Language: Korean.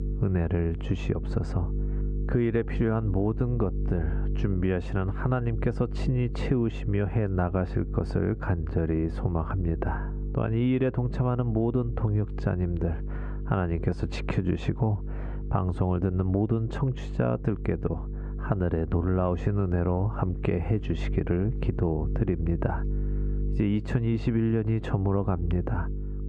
은혜를 주시옵소서. 그 일에 필요한 모든 것들 준비하시는 하나님께서 친히 채우시며 해 나가실 것을 간절히 소망합니다. 또한 이 일에 동참하는 모든 동역자님들 하나님께서 지켜주시고 방송을 듣는 모든 청취자들께도 하늘에 놀라우신 은혜로 함께 해주시기를 기도드립니다. 이제 2021년이 저물어 갑니다.